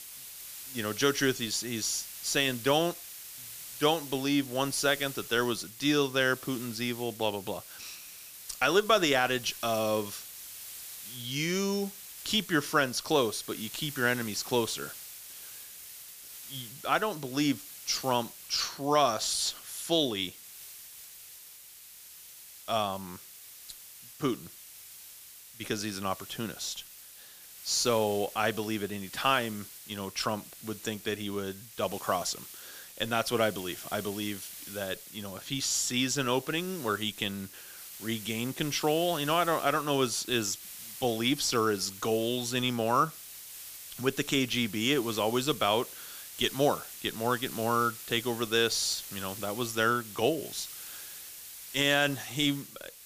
you know joe truth he's, he's saying don't don't believe one second that there was a deal there putin's evil blah blah blah i live by the adage of you keep your friends close but you keep your enemies closer i don't believe trump trusts fully um, Putin, because he's an opportunist. So I believe at any time, you know, Trump would think that he would double cross him, and that's what I believe. I believe that you know, if he sees an opening where he can regain control, you know, I don't, I don't know his his beliefs or his goals anymore. With the KGB, it was always about get more, get more, get more, take over this. You know, that was their goals and he